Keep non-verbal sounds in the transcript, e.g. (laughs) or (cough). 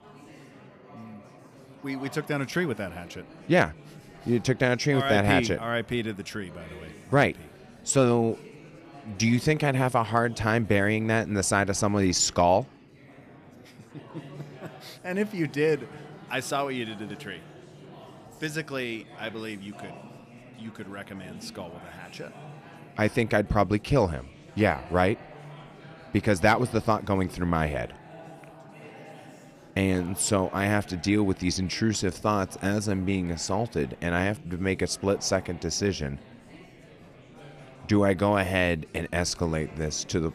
We, we took down a tree with that hatchet. Yeah, you took down a tree (laughs) with that R. hatchet. R.I.P. to the tree, by the way. R. Right. R. So, do you think I'd have a hard time burying that in the side of somebody's skull? (laughs) and if you did, I saw what you did to the tree. Physically, I believe you could, you could recommend skull with a hatchet. I think I'd probably kill him. Yeah. Right. Because that was the thought going through my head. And so I have to deal with these intrusive thoughts as I'm being assaulted and I have to make a split second decision. Do I go ahead and escalate this to the